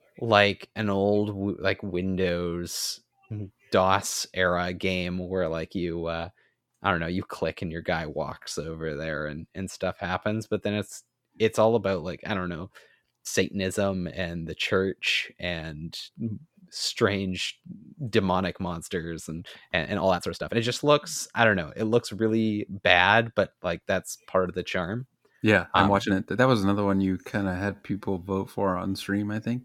like an old, like windows DOS era game where like you, uh, I don't know, you click and your guy walks over there and, and stuff happens. But then it's it's all about like, I don't know, Satanism and the church and strange demonic monsters and, and and all that sort of stuff. And it just looks I don't know, it looks really bad, but like that's part of the charm. Yeah, I'm um, watching it. That was another one you kind of had people vote for on stream, I think.